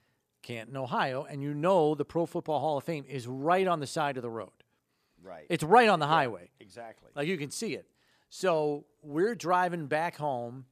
Canton, Ohio, and you know the Pro Football Hall of Fame is right on the side of the road. Right. It's right on the highway. Yeah, exactly. Like you can see it. So we're driving back home,